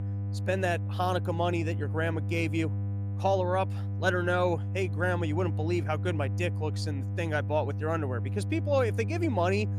spend that Hanukkah money that your grandma gave you. Call her up, let her know, hey, grandma, you wouldn't believe how good my dick looks in the thing I bought with your underwear. Because people, if they give you money,